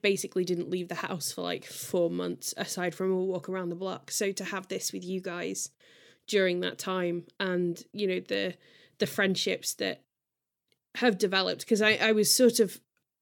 basically didn't leave the house for like four months aside from a walk around the block. so to have this with you guys during that time and you know the the friendships that have developed because I, I was sort of